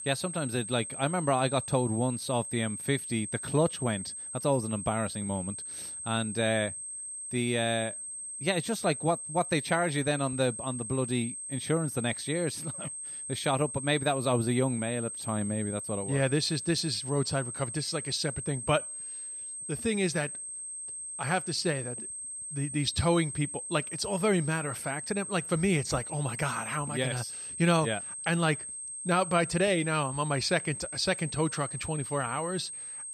yeah sometimes it like i remember i got towed once off the m50 the clutch went that's always an embarrassing moment and uh the uh yeah it's just like what what they charge you then on the on the bloody insurance the next year it's like They shot up but maybe that was i was a young male at the time maybe that's what it was yeah this is this is roadside recovery this is like a separate thing but the thing is that I have to say that the, these towing people, like, it's all very matter of fact to them. Like, for me, it's like, oh my God, how am I yes. going to, you know? Yeah. And like, now by today, now I'm on my second, second tow truck in 24 hours.